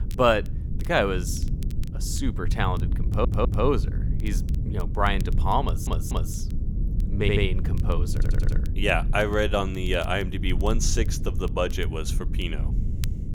But the guy was a super talented composer. He's, you know, Brian De Palma's main composer. Yeah. I read on the uh, IMDb one sixth of the budget was for Pino.